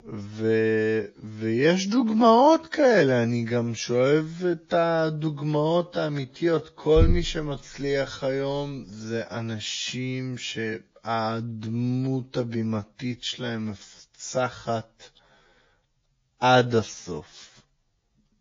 ו, ויש דוגמאות כאלה, אני גם שואב את הדוגמאות האמיתיות. כל מי שמצליח היום זה אנשים שהדמות הבימתית שלהם מפצחת עד הסוף.